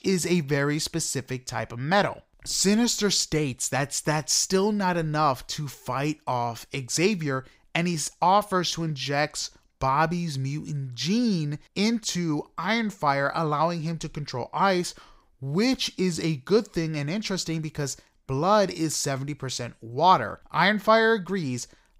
is a very specific type of metal sinister states that's that's still not enough to fight off xavier and he offers to inject bobby's mutant gene into ironfire allowing him to control ice which is a good thing and interesting because blood is 70% water ironfire agrees